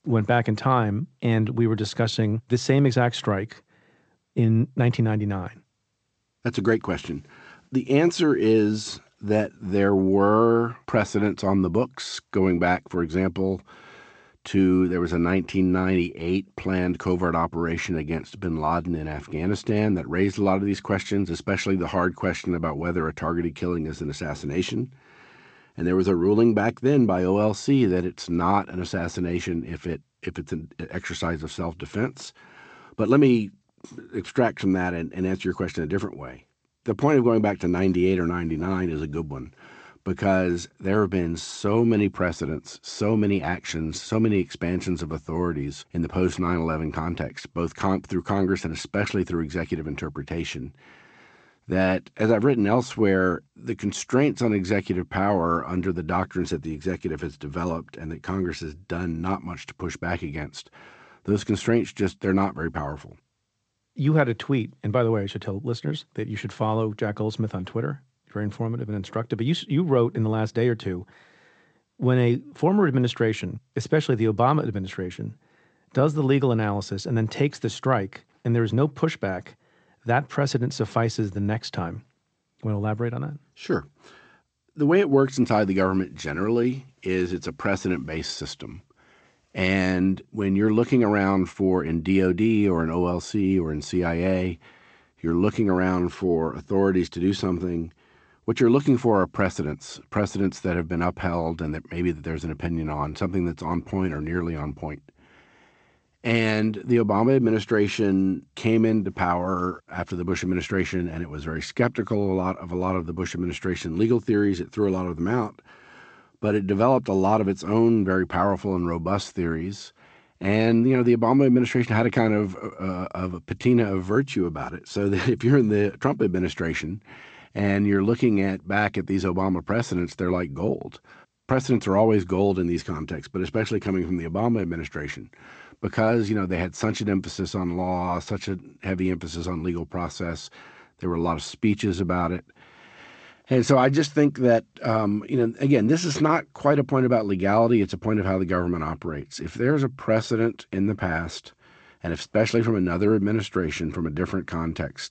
went back in time and we were discussing the same exact strike in 1999? That's a great question. The answer is that there were precedents on the books going back for example to there was a 1998 planned covert operation against Bin Laden in Afghanistan that raised a lot of these questions, especially the hard question about whether a targeted killing is an assassination. And there was a ruling back then by OLC that it's not an assassination if it if it's an exercise of self-defense. But let me Extract from that and, and answer your question a different way. The point of going back to ninety-eight or ninety-nine is a good one, because there have been so many precedents, so many actions, so many expansions of authorities in the post-nine-eleven context, both comp- through Congress and especially through executive interpretation. That, as I've written elsewhere, the constraints on executive power under the doctrines that the executive has developed and that Congress has done not much to push back against, those constraints just—they're not very powerful. You had a tweet, and by the way, I should tell listeners that you should follow Jack Goldsmith on Twitter, very informative and instructive, but you, you wrote in the last day or two, when a former administration, especially the Obama administration, does the legal analysis and then takes the strike and there is no pushback, that precedent suffices the next time. You want to elaborate on that? Sure. The way it works inside the government generally is it's a precedent-based system. And when you're looking around for in DOD or in OLC or in CIA, you're looking around for authorities to do something. What you're looking for are precedents, precedents that have been upheld, and that maybe that there's an opinion on something that's on point or nearly on point. And the Obama administration came into power after the Bush administration, and it was very skeptical a lot of a lot of the Bush administration legal theories. It threw a lot of them out but it developed a lot of its own very powerful and robust theories and you know the obama administration had a kind of uh, of a patina of virtue about it so that if you're in the trump administration and you're looking at back at these obama precedents they're like gold precedents are always gold in these contexts but especially coming from the obama administration because you know they had such an emphasis on law such a heavy emphasis on legal process there were a lot of speeches about it and so I just think that um, you know, again, this is not quite a point about legality. It's a point of how the government operates. If there's a precedent in the past, and especially from another administration, from a different